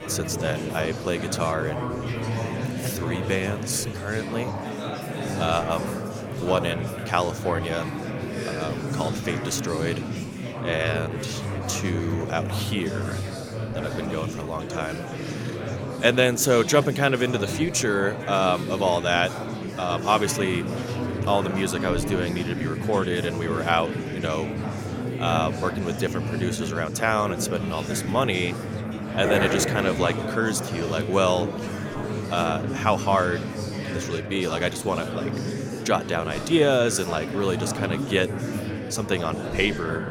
since then. I play guitar in three bands currently um, one in California um, called Fate Destroyed, and two out here that I've been going for a long time. And then so, jumping kind of into the future um, of all that, um, obviously. All the music I was doing needed to be recorded, and we were out, you know, um, working with different producers around town and spending all this money. And then it just kind of like occurs to you, like, well, uh, how hard can this really be? Like, I just want to like jot down ideas and like really just kind of get something on paper